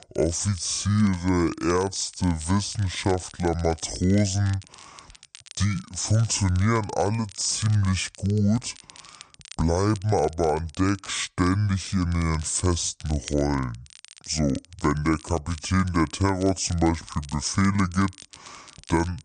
Offiziere, Ärzte, Wissenschaftler, Matrosen. Die funktionieren alle ziemlich gut, bleiben aber an Deck ständig in ihren festen Rollen. So, wenn der Kapitän der Terror zum Beispiel Befehle gibt, dann